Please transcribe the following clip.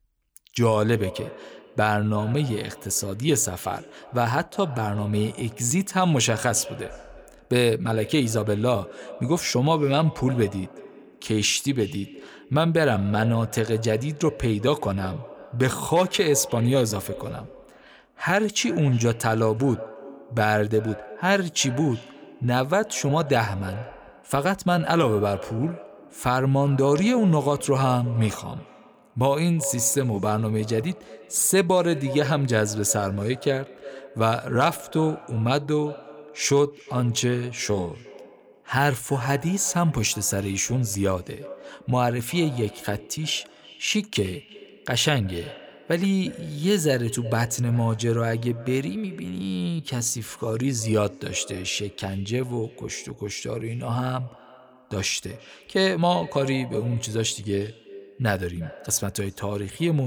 جالبه که برنامه اقتصادی سفر و حتی برنامه اگزیت هم مشخص بوده به ملکه ایزابلا می گفت شما به من پول بدید کشتی بدید من برم مناطق جدید رو پیدا کنم به خاک اسپانیا اضافه کنم هر چی اونجا طلا بود برده بود هر چی بود نود شما ده من فقط من علاوه بر پول فرمانداری اون نقاط رو هم می خوام با این سیستم و برنامه جدید سه بار دیگه هم جذب سرمایه کرد و رفت و اومد و شد آنچه شد حرف و حدیث هم پشت سر ایشون زیاده معرفی یک خطیش شیکه قشنگه ولی یه ذره تو بطن ماجرا اگه بری میبینی کسیفکاری زیاد داشته شکنجه و کشت و کشتار و اینا هم داشته که ما کاری به اون چیزاش دیگه نداریم قسمت های تاریخی